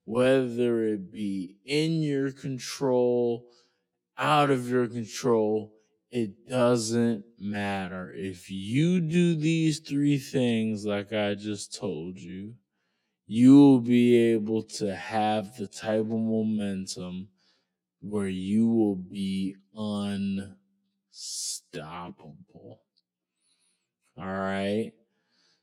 whether it be in your control, out of your control, it doesn't matter. If you do these three things, like I just told you, you will be able to have the type of momentum where you will be unstoppable. All right.